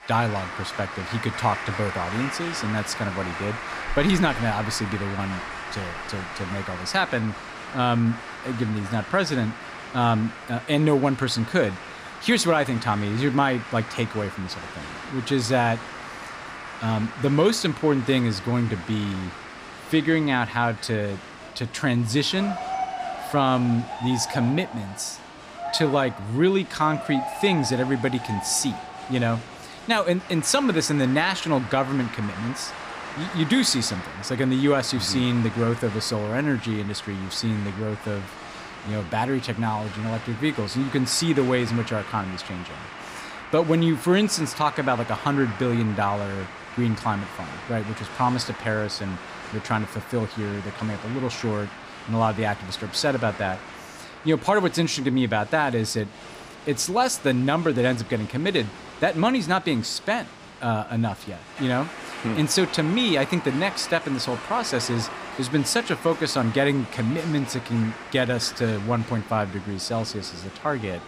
dialogue perspective. He could talk to both audiences, and that's kind of what he did. But he's not going to obviously be the one to to, to make all this happen, um, given that he's not president, um, uh, and no one person could. Here's what I think, Tommy, is my like takeaway from this whole thing, which is that. Um, the most important thing is going to be figuring out how to, to transition from these commitments to like really concrete things that everybody can see, you know? Now, in, in some of this, in the national government commitments, you, you do see some things. Like in the US, you've mm-hmm. seen the growth of a solar energy industry, you've seen the growth of, you know, battery technology and electric vehicles, and you can see the ways in which our economy is changing. But when you, for instance, talk about like a hundred billion dollar Green Climate Fund, right, which was promised to Paris and they're trying to fulfill here. They're coming up a little short, and a lot of the activists are upset about that. You know, part of what's interesting to me about that is that it's less the number that ends up getting committed. That money's not being spent uh, enough yet, you know? Hmm. And so to me, I think the next step in this whole process is there's been such a focus on getting commitments that can get us to 1.5 degrees Celsius as a target